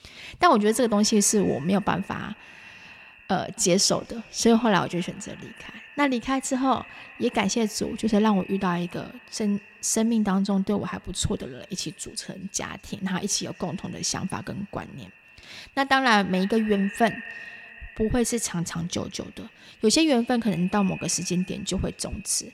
。但我觉得这个东西是我没有办法，呃，接受的，所以后来我就选择离开。那离开之后，也感谢主，就是让我遇到一个生生命当中对我还不错的人，一起组成家庭，然后一起有共同的想法跟观念。那当然，每一个缘分。不会是长长久久的，有些缘分可能到某个时间点就会终止